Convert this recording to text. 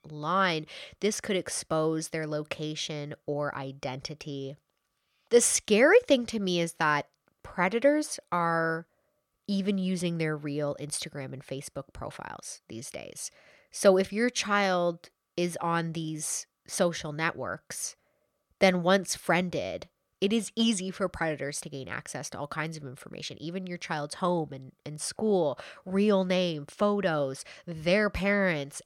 This could expose their location or identity. The scary thing to me is that predators are even using their real Instagram and Facebook profiles these days. So if your child is on these social networks, then once friended, it is easy for predators to gain access to all kinds of information, even your child's home and, and school, real name, photos, their parents,